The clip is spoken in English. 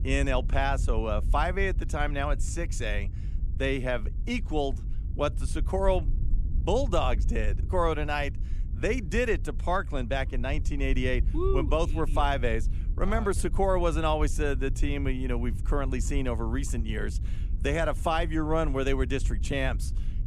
in El Paso. Uh, 5A at the time, now it's 6A. They have equaled what the Socorro Bulldogs did. Socorro tonight, they did it to Parkland back in 1988 Woo, when both were 5As. Remember, okay. Socorro wasn't always uh, the team you know we've currently seen over recent years. They had a five year run where they were district champs,